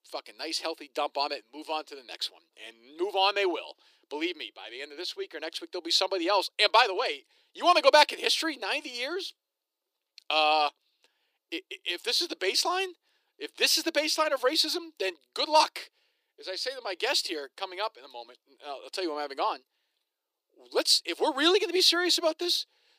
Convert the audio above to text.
fucking nice healthy dump on it and move on to the next one and move on they will. Believe me, by the end of this week or next week there'll be somebody else. And by the way, you want to go back in history 90 years uh, if this is the baseline, if this is the baseline of racism, then good luck. As I say to my guest here, coming up in a moment, I'll tell you what I'm having on. Let's. If we're really going to be serious about this,